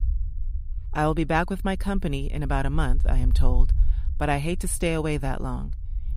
I will be back with my company in about a month, I am told, but I hate to stay away that long,